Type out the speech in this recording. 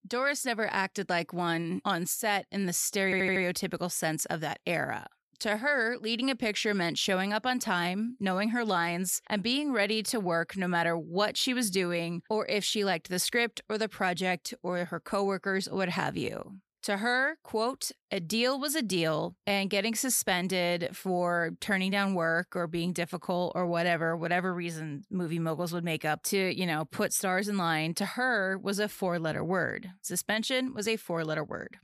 Doris never acted like one on set in the stereotypical sense of that era. To her, leading a picture meant showing up on time, knowing her lines, and being ready to work no matter what she was doing or if she liked the script or the project or her coworkers or what have you. To her, quote, a deal was a deal and getting suspended for turning down work or being difficult or whatever, whatever reason movie moguls would make up to, you know, put stars in line, to her was a four letter word. Suspension was a four letter word.